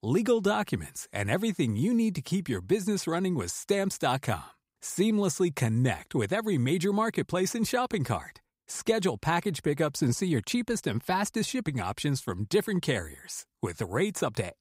legal documents, and everything you need to keep your business running with Stamps.com seamlessly connect with every major marketplace and shopping cart. Schedule package pickups and see your cheapest and fastest shipping options from different carriers. With rates up to